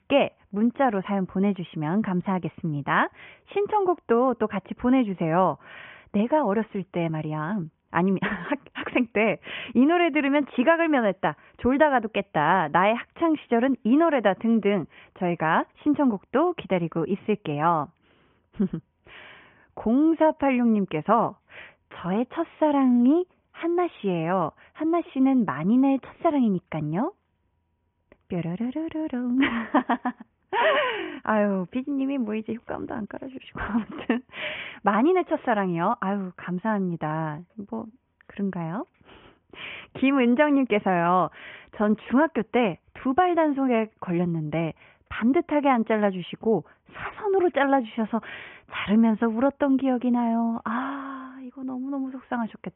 문자로 사연 보내주시면 감사하겠습니다. 신청곡도 또 같이 보내주세요. 내가 어렸을 때 말이야. 아니면 학, 학생 때이 노래 들으면 지각을 면했다. 졸다가도 깼다. 나의 학창시절은 이 노래다 등등 저희가 신청곡도 기다리고 있을게요. 0486님께서 저의 첫사랑이 한나씨예요. 한나씨는 만인의 첫사랑이니까요. 뾰로로로롱 아유, 피디님이 뭐 이제 효과음도 안 깔아주시고, 아무튼. 많이 내 첫사랑이요. 아유, 감사합니다. 뭐, 그런가요? 김은정님께서요. 전 중학교 때두 발단속에 걸렸는데, 반듯하게 안 잘라주시고, 사선으로 잘라주셔서 자르면서 울었던 기억이 나요. 아, 이거 너무너무